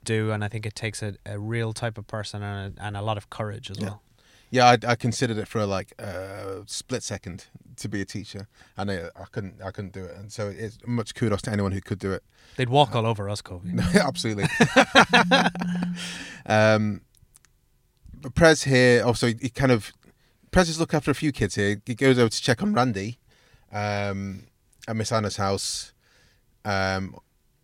do and i think it takes a, a real type of person and a, and a lot of courage as yeah. well yeah, I, I considered it for like a split second to be a teacher, and I, I couldn't. I couldn't do it. And so, it's much kudos to anyone who could do it. They'd walk uh, all over us, kobe no, Absolutely. um, but Prez here also. He kind of Prez is look after a few kids here. He goes over to check on Randy um, at Miss Anna's house, um,